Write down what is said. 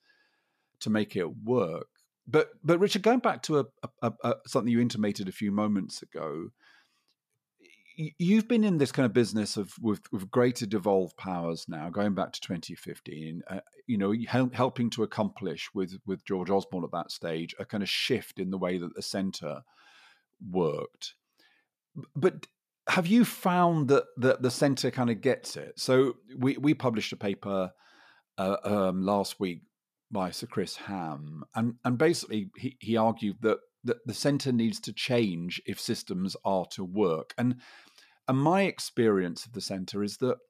to make it work. But but Richard, going back to a, a, a something you intimated a few moments ago, you've been in this kind of business of with with greater devolved powers. Now going back to twenty fifteen, uh, you know, helping to accomplish with, with George Osborne at that stage a kind of shift in the way that the centre worked. But have you found that that the centre kind of gets it? So we we published a paper uh, um, last week. By Sir Chris Ham, And and basically he, he argued that, that the center needs to change if systems are to work. And and my experience of the center is that